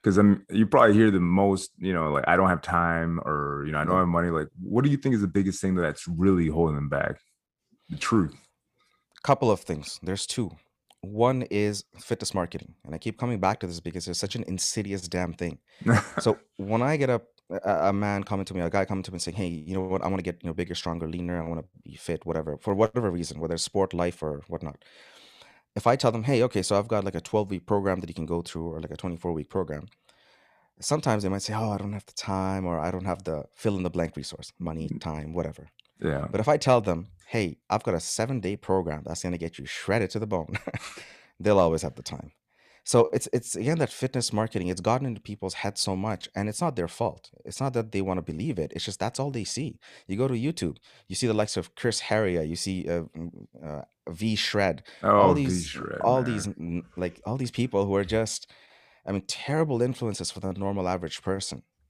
you probably hear the most you know like i don't have time or you know i don't have money like what do you think is the biggest thing that's really holding them back the truth a couple of things there's two one is fitness marketing and i keep coming back to this because it's such an insidious damn thing so when i get a, a man coming to me a guy coming to me and saying hey you know what i want to get you know bigger stronger leaner i want to be fit whatever for whatever reason whether it's sport life or whatnot if i tell them hey okay so i've got like a 12 week program that you can go through or like a 24 week program sometimes they might say oh i don't have the time or i don't have the fill in the blank resource money time whatever yeah but if i tell them hey i've got a seven day program that's going to get you shredded to the bone they'll always have the time so it's it's again that fitness marketing it's gotten into people's heads so much and it's not their fault it's not that they want to believe it it's just that's all they see you go to youtube you see the likes of chris Harrier, you see uh, uh, v shred, oh, all, these, v shred all these like all these people who are just i mean terrible influences for the normal average person